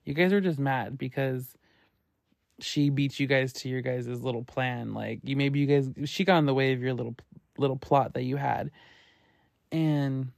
you guys are just mad because she beats you guys to your guys little plan like you maybe you guys she got in the way of your little little plot that you had and